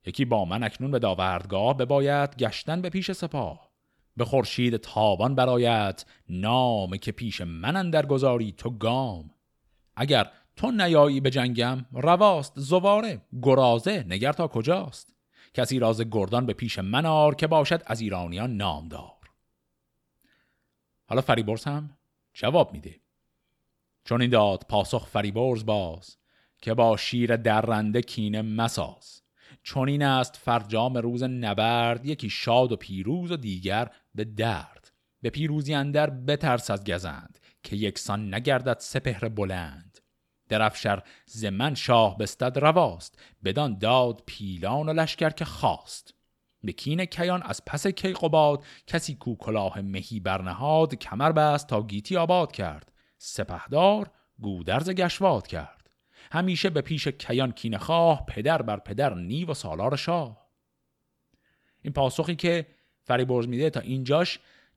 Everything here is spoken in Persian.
یکی با من اکنون به داوردگاه به گشتن به پیش سپاه به خورشید تاوان برایت نام که پیش من اندر تو گام اگر تو نیایی به جنگم رواست زواره گرازه نگر تا کجاست کسی راز گردان به پیش من آر که باشد از ایرانیان نامدار حالا فریبرز هم جواب میده چون این داد پاسخ فریبرز باز که با شیر درنده در کینه مساز چون این است فرجام روز نبرد یکی شاد و پیروز و دیگر به درد به پیروزی اندر بترس از گزند که یکسان نگردد سپهر بلند درفشر زمن شاه بستد رواست بدان داد پیلان و لشکر که خواست به کین کیان از پس کیقوباد کسی کوکلاه مهی برنهاد کمر بست تا گیتی آباد کرد سپهدار گودرز گشواد کرد همیشه به پیش کیان کین خواه پدر بر پدر نی و سالار شاه این پاسخی که فری برز میده تا اینجاش